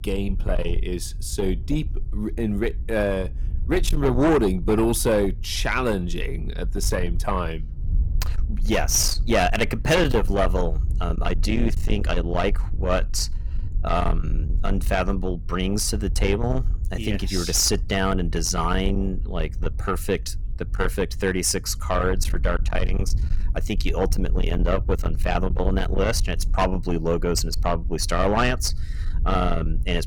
gameplay is so deep and uh, rich and rewarding but also challenging at the same time. yes, yeah, at a competitive level, um, i do think i like what um, unfathomable brings to the table. i yes. think if you were to sit down and design like the perfect, the perfect 36 cards for dark tidings i think you ultimately end up with unfathomable in that list and it's probably logos and it's probably star alliance um, and